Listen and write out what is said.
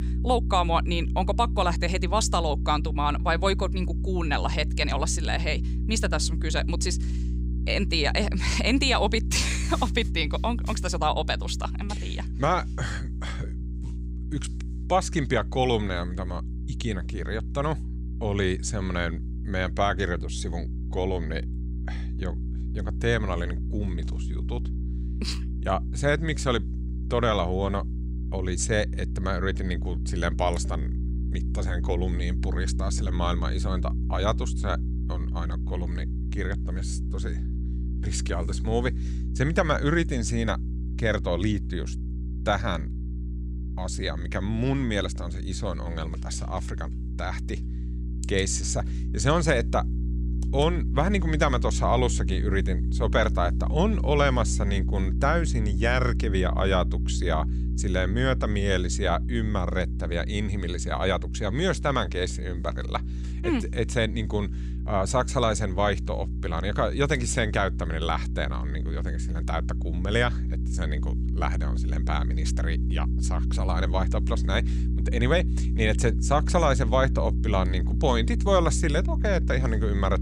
loukkaa mua, niin onko pakko lähteä heti vasta loukkaantumaan, vai voiko niin kuin kuunnella hetken olla silleen, hei, mistä tässä on kyse, mutta siis en tiedä, en tiedä opitti, opittiinko, on, onko tässä jotain opetusta, en mä tiedä. Mä, yksi paskimpia kolumneja, mitä mä oon ikinä kirjoittanut, oli semmoinen meidän pääkirjoitussivun kolumni, jonka teemana oli niin kummitusjutut. Ja se, että miksi se oli todella huono, oli se, että mä yritin niin kuin silleen palstan mittaiseen kolumniin puristaa sille maailman isointa ajatusta. Se on aina kolumni kirjoittamisessa tosi riskialtis movie. Se, mitä mä yritin siinä kertoa, liittyy just tähän asiaan, mikä mun mielestä on se isoin ongelma tässä Afrikan tähti. Ja se on se, että on, vähän niin kuin mitä mä tuossa alussakin yritin sopertaa, että on olemassa niin kuin täysin järkeviä ajatuksia, silleen myötämielisiä, ymmärrettäviä, inhimillisiä ajatuksia myös tämän keissin ympärillä. Mm. Että et se niin kuin saksalaisen vaihto-oppilaan, joka jotenkin sen käyttäminen lähteenä on niin jotenkin silleen täyttä kummelia, että sen niin lähde on silleen pääministeri ja saksalainen vaihto näin. Mutta anyway, niin että se saksalaisen vaihto niin pointit voi olla sille että okei, okay, että ihan niin